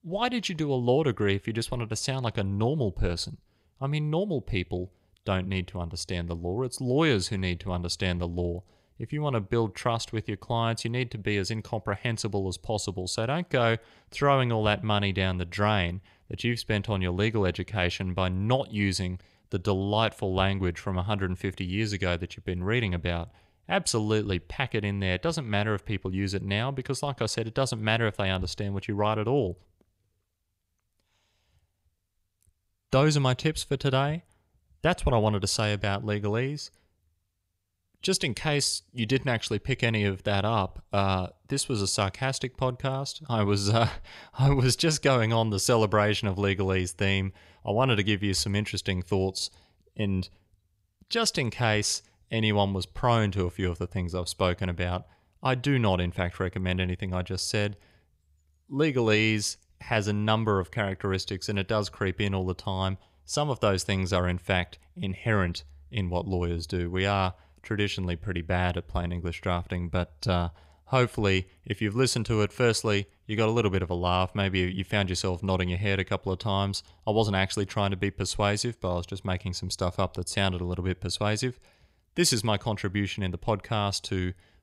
why did you do a law degree if you just wanted to sound like a normal person? I mean, normal people don't need to understand the law, it's lawyers who need to understand the law. If you want to build trust with your clients, you need to be as incomprehensible as possible. So don't go throwing all that money down the drain that you've spent on your legal education by not using the delightful language from 150 years ago that you've been reading about. Absolutely pack it in there. It doesn't matter if people use it now because, like I said, it doesn't matter if they understand what you write at all. Those are my tips for today. That's what I wanted to say about legalese. Just in case you didn't actually pick any of that up, uh, this was a sarcastic podcast. I was, uh, I was just going on the celebration of legalese theme. I wanted to give you some interesting thoughts. And just in case anyone was prone to a few of the things I've spoken about, I do not, in fact, recommend anything I just said. Legalese has a number of characteristics and it does creep in all the time. Some of those things are, in fact, inherent in what lawyers do. We are traditionally pretty bad at plain english drafting but uh, hopefully if you've listened to it firstly you got a little bit of a laugh maybe you found yourself nodding your head a couple of times i wasn't actually trying to be persuasive but i was just making some stuff up that sounded a little bit persuasive this is my contribution in the podcast to